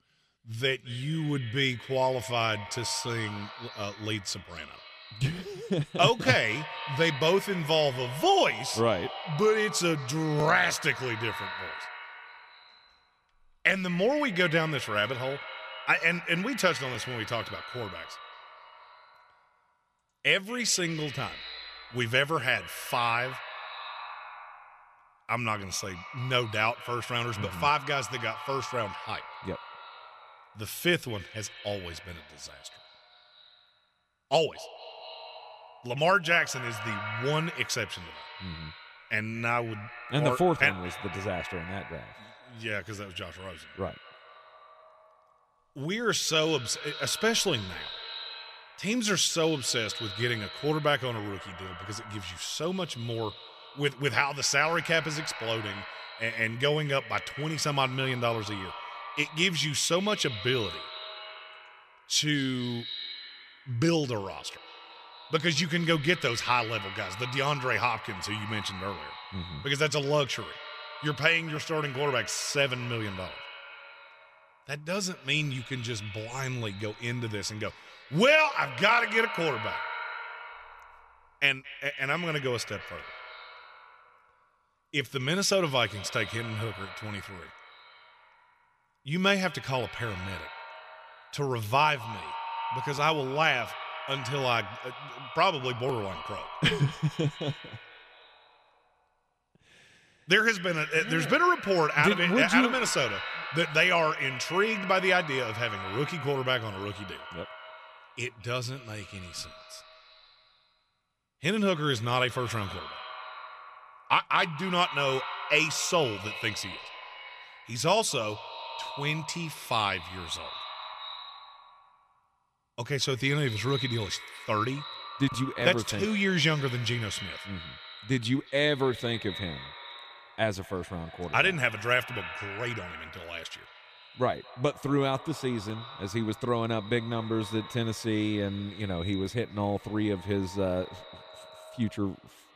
that you would be qualified to sing a lead soprano. okay, they both involve a voice, right? But it's a drastically different voice. And the more we go down this rabbit hole, I and, and we touched on this when we talked about quarterbacks every single time we've ever had five i'm not gonna say no doubt first rounders mm-hmm. but five guys that got first round hype yep the fifth one has always been a disaster always lamar jackson is the one exception to that mm-hmm. and i would and Art, the fourth had, one was the disaster in that draft yeah because that was josh rosen right we're so obs- especially now Teams are so obsessed with getting a quarterback on a rookie deal because it gives you so much more with, with how the salary cap is exploding and, and going up by 20 some odd million dollars a year. It gives you so much ability to build a roster because you can go get those high level guys, the DeAndre Hopkins, who you mentioned earlier, mm-hmm. because that's a luxury. You're paying your starting quarterback $7 million. That doesn't mean you can just blindly go into this and go, well, I've got to get a quarterback. And and I'm going to go a step further. If the Minnesota Vikings take Hendon Hooker at 23, you may have to call a paramedic to revive me because I will laugh until I uh, probably borderline croak. there has been a yeah. there's been a report out, Did, of, out you, of Minnesota that they are intrigued by the idea of having a rookie quarterback on a rookie deal. Yep. It doesn't make any sense. Hinden Hooker is not a first round quarterback. I, I do not know a soul that thinks he is. He's also 25 years old. Okay, so at the end of his rookie deal, he's 30. Did you ever That's think- two years younger than Geno Smith. Mm-hmm. Did you ever think of him as a first round quarterback? I didn't have a draftable grade on him until last year. Right, but throughout the season, as he was throwing up big numbers at Tennessee, and you know he was hitting all three of his uh, f- future f-